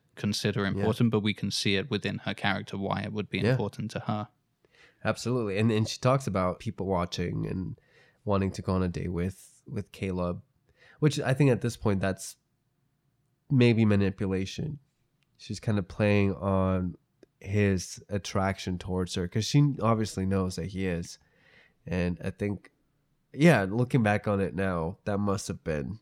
consider important, yeah. but we can see it within her character why it would be yeah. important to her. Absolutely. And then she talks about people watching and wanting to go on a date with with Caleb. Which I think at this point that's maybe manipulation she's kind of playing on his attraction towards her cuz she obviously knows that he is and i think yeah looking back on it now that must have been